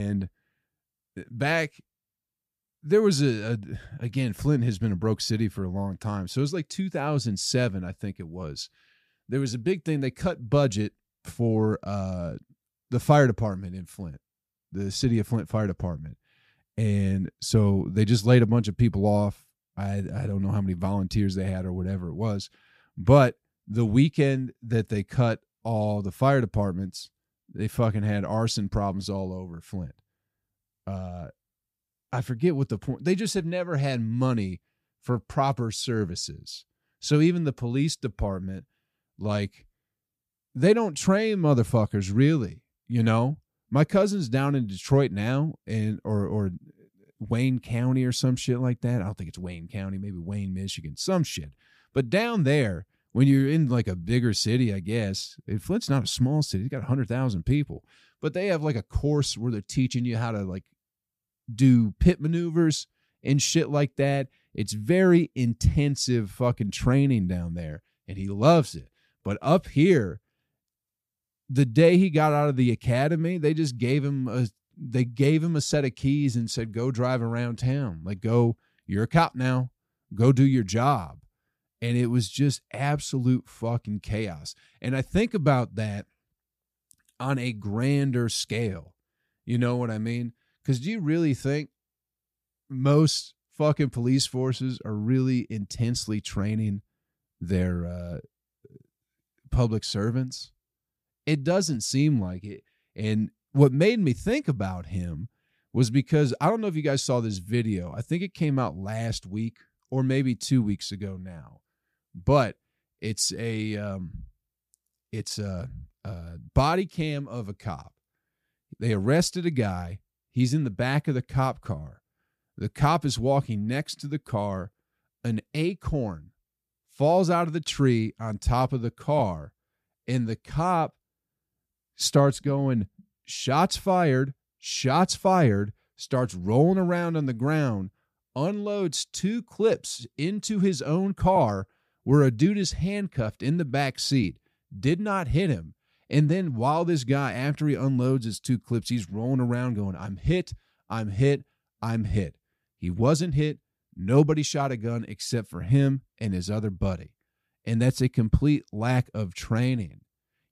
back. There was a, a, again, Flint has been a broke city for a long time. So it was like 2007, I think it was. There was a big thing. They cut budget for uh, the fire department in Flint, the city of Flint fire department. And so they just laid a bunch of people off. I, I don't know how many volunteers they had or whatever it was. But the weekend that they cut all the fire departments, they fucking had arson problems all over Flint. Uh, I forget what the point, they just have never had money for proper services, so even the police department, like, they don't train motherfuckers, really, you know, my cousin's down in Detroit now, and, or, or Wayne County, or some shit like that, I don't think it's Wayne County, maybe Wayne, Michigan, some shit, but down there, when you're in, like, a bigger city, I guess, Flint's not a small city, it's got 100,000 people, but they have, like, a course where they're teaching you how to, like, do pit maneuvers and shit like that. It's very intensive fucking training down there and he loves it. But up here the day he got out of the academy, they just gave him a they gave him a set of keys and said go drive around town. Like go, you're a cop now. Go do your job. And it was just absolute fucking chaos. And I think about that on a grander scale. You know what I mean? Cause, do you really think most fucking police forces are really intensely training their uh, public servants? It doesn't seem like it. And what made me think about him was because I don't know if you guys saw this video. I think it came out last week or maybe two weeks ago now, but it's a um, it's a, a body cam of a cop. They arrested a guy. He's in the back of the cop car. The cop is walking next to the car. An acorn falls out of the tree on top of the car. And the cop starts going, shots fired, shots fired, starts rolling around on the ground, unloads two clips into his own car where a dude is handcuffed in the back seat, did not hit him. And then while this guy after he unloads his two clips he's rolling around going I'm hit, I'm hit, I'm hit. He wasn't hit. Nobody shot a gun except for him and his other buddy. And that's a complete lack of training.